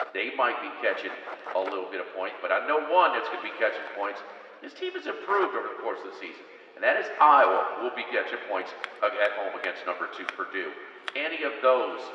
they might be catching a little bit of point, but I know one that's going to be catching points. This team has improved over the course of the season, and that is Iowa will be catching points at home against number two Purdue. Any of those